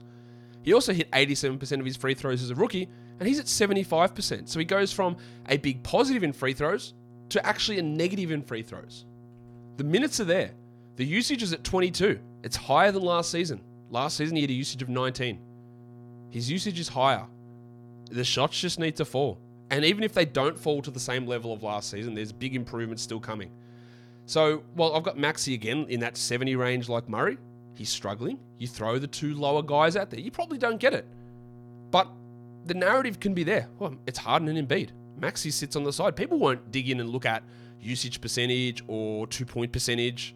He also hit eighty-seven percent of his free throws as a rookie, and he's at seventy-five percent. So he goes from a big positive in free throws to actually a negative in free throws. The minutes are there. The usage is at 22. It's higher than last season. Last season he had a usage of 19. His usage is higher. The shots just need to fall. And even if they don't fall to the same level of last season, there's big improvements still coming. So well, I've got Maxi again in that 70 range, like Murray, he's struggling. You throw the two lower guys out there, you probably don't get it. But the narrative can be there. Well, it's hardening and Embiid. Maxi sits on the side. People won't dig in and look at usage percentage or two point percentage.